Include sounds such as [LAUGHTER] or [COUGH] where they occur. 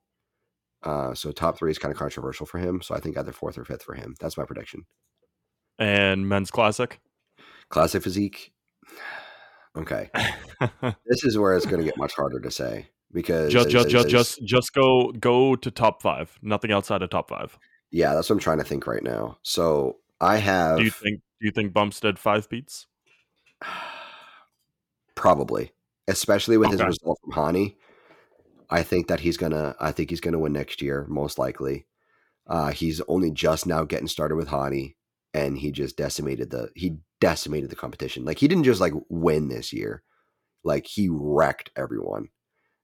Uh, so top three is kind of controversial for him. So I think either fourth or fifth for him. That's my prediction. And men's classic, classic physique. Okay, [LAUGHS] this is where it's going to get much harder to say because just just go go to top five. Nothing outside of top five. Yeah, that's what I'm trying to think right now. So I have. Do you think, think Bumstead five beats? Probably, especially with okay. his result from Hani. I think that he's gonna. I think he's gonna win next year, most likely. Uh, he's only just now getting started with Hani, and he just decimated the. He decimated the competition. Like he didn't just like win this year. Like he wrecked everyone.